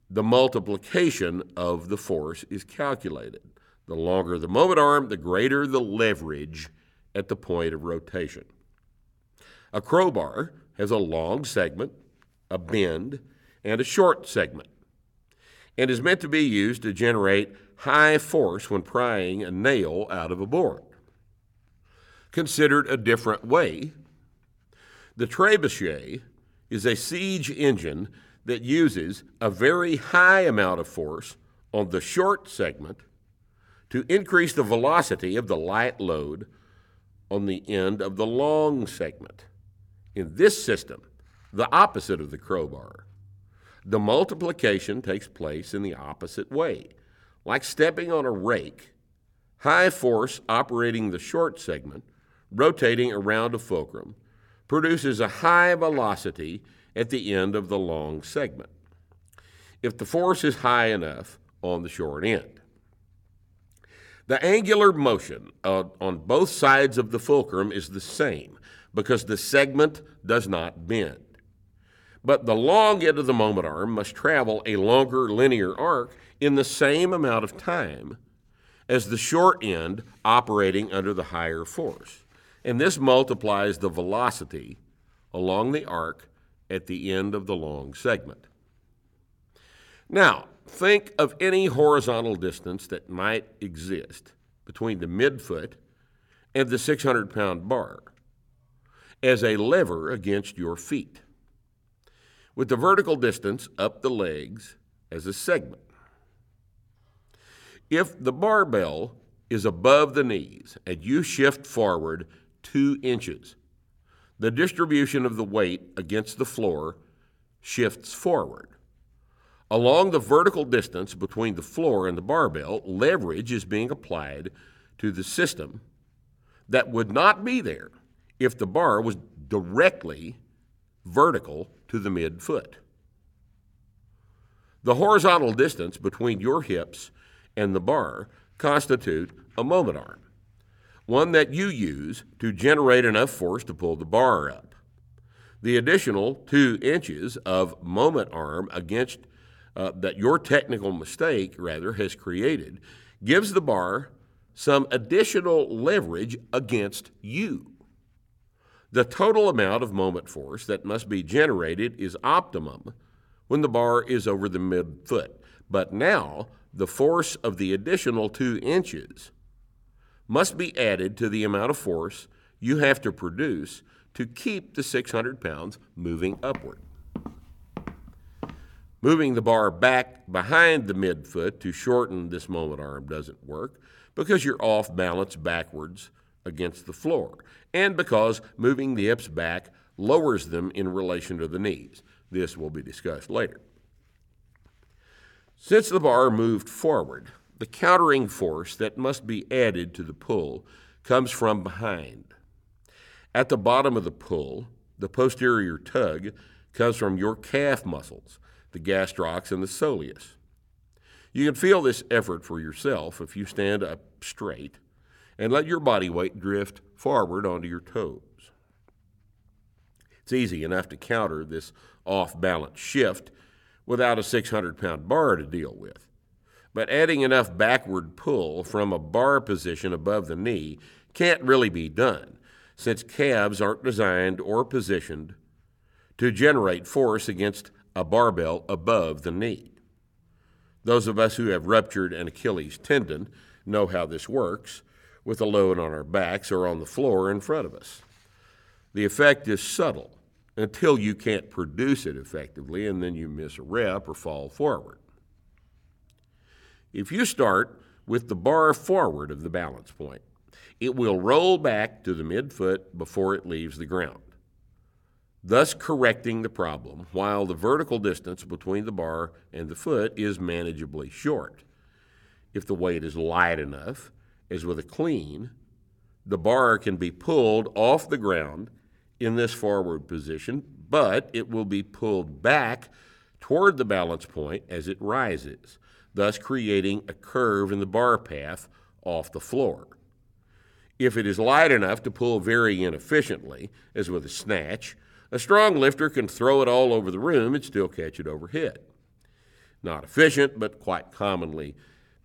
the multiplication of the force is calculated. The longer the moment arm, the greater the leverage at the point of rotation. A crowbar has a long segment, a bend, and a short segment, and is meant to be used to generate high force when prying a nail out of a board. Considered a different way, the trebuchet is a siege engine. That uses a very high amount of force on the short segment to increase the velocity of the light load on the end of the long segment. In this system, the opposite of the crowbar, the multiplication takes place in the opposite way. Like stepping on a rake, high force operating the short segment, rotating around a fulcrum, produces a high velocity. At the end of the long segment, if the force is high enough on the short end. The angular motion uh, on both sides of the fulcrum is the same because the segment does not bend. But the long end of the moment arm must travel a longer linear arc in the same amount of time as the short end operating under the higher force. And this multiplies the velocity along the arc. At the end of the long segment. Now, think of any horizontal distance that might exist between the midfoot and the 600 pound bar as a lever against your feet, with the vertical distance up the legs as a segment. If the barbell is above the knees and you shift forward two inches, the distribution of the weight against the floor shifts forward along the vertical distance between the floor and the barbell leverage is being applied to the system that would not be there if the bar was directly vertical to the midfoot the horizontal distance between your hips and the bar constitute a moment arm one that you use to generate enough force to pull the bar up. The additional two inches of moment arm against uh, that your technical mistake rather has created gives the bar some additional leverage against you. The total amount of moment force that must be generated is optimum when the bar is over the midfoot, but now the force of the additional two inches. Must be added to the amount of force you have to produce to keep the 600 pounds moving upward. Moving the bar back behind the midfoot to shorten this moment arm doesn't work because you're off balance backwards against the floor and because moving the hips back lowers them in relation to the knees. This will be discussed later. Since the bar moved forward, the countering force that must be added to the pull comes from behind. At the bottom of the pull, the posterior tug comes from your calf muscles, the gastrox, and the soleus. You can feel this effort for yourself if you stand up straight and let your body weight drift forward onto your toes. It's easy enough to counter this off balance shift without a 600 pound bar to deal with. But adding enough backward pull from a bar position above the knee can't really be done since calves aren't designed or positioned to generate force against a barbell above the knee. Those of us who have ruptured an Achilles tendon know how this works with a load on our backs or on the floor in front of us. The effect is subtle until you can't produce it effectively and then you miss a rep or fall forward. If you start with the bar forward of the balance point, it will roll back to the midfoot before it leaves the ground, thus correcting the problem while the vertical distance between the bar and the foot is manageably short. If the weight is light enough, as with a clean, the bar can be pulled off the ground in this forward position, but it will be pulled back toward the balance point as it rises. Thus, creating a curve in the bar path off the floor. If it is light enough to pull very inefficiently, as with a snatch, a strong lifter can throw it all over the room and still catch it overhead. Not efficient, but quite commonly